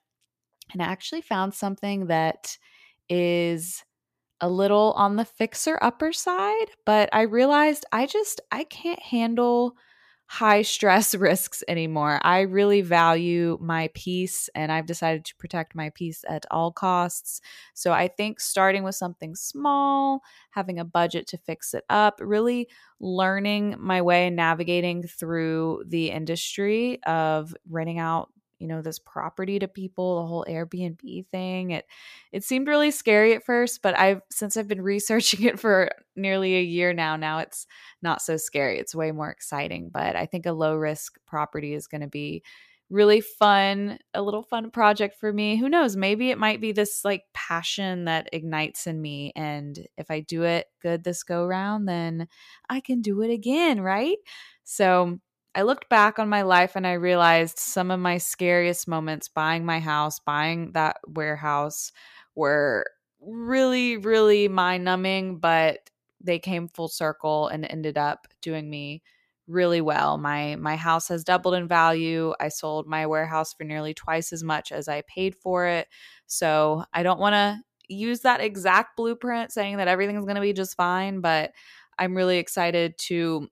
and i actually found something that is a little on the fixer upper side but i realized i just i can't handle high stress risks anymore i really value my peace and i've decided to protect my peace at all costs so i think starting with something small having a budget to fix it up really learning my way and navigating through the industry of renting out you know, this property to people, the whole Airbnb thing. It it seemed really scary at first, but I've since I've been researching it for nearly a year now, now it's not so scary. It's way more exciting. But I think a low-risk property is gonna be really fun, a little fun project for me. Who knows? Maybe it might be this like passion that ignites in me. And if I do it good this go round, then I can do it again, right? So I looked back on my life and I realized some of my scariest moments buying my house, buying that warehouse were really, really mind-numbing, but they came full circle and ended up doing me really well. My my house has doubled in value. I sold my warehouse for nearly twice as much as I paid for it. So I don't wanna use that exact blueprint saying that everything's gonna be just fine, but I'm really excited to